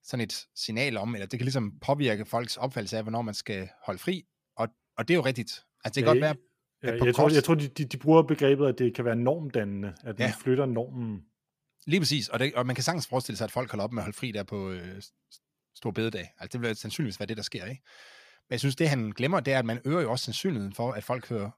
sådan et signal om, eller det kan ligesom påvirke folks opfattelse af, hvornår man skal holde fri, og, og det er jo rigtigt. Altså det ja, kan godt være på ja, jeg tror, Jeg tror, de, de bruger begrebet, at det kan være normdannende, at ja. man flytter normen. Lige præcis, og, det, og man kan sagtens forestille sig, at folk holder op med at holde fri der på øh, stor bededag. Altså det vil være sandsynligvis være det, der sker, ikke? Men jeg synes, det han glemmer, det er, at man øger jo også sandsynligheden for, at folk